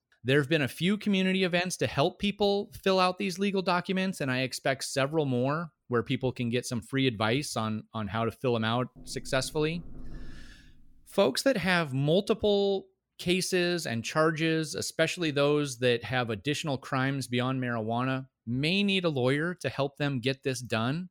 There have been a few community events to help people fill out these legal documents, and I expect several more. Where people can get some free advice on on how to fill them out successfully. Folks that have multiple cases and charges, especially those that have additional crimes beyond marijuana, may need a lawyer to help them get this done.